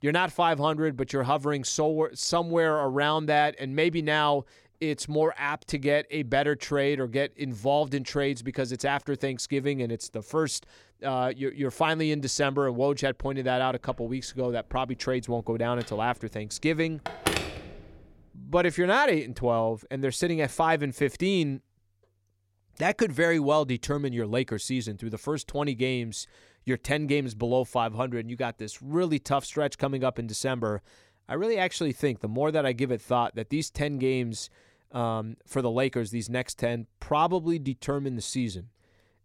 you're not 500 but you're hovering so, somewhere around that and maybe now it's more apt to get a better trade or get involved in trades because it's after Thanksgiving and it's the first, uh, you're, you're finally in December. And Woj had pointed that out a couple of weeks ago that probably trades won't go down until after Thanksgiving. But if you're not 8 and 12 and they're sitting at 5 and 15, that could very well determine your Lakers season. Through the first 20 games, you're 10 games below 500 and you got this really tough stretch coming up in December. I really actually think the more that I give it thought that these 10 games, um, for the Lakers, these next 10 probably determine the season.